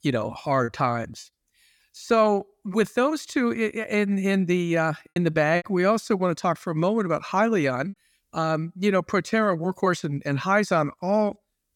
you know, hard times. So with those two in in, in the uh, in the bag, we also want to talk for a moment about Hylion. Um, You know, Proterra, Workhorse, and, and Hyzon all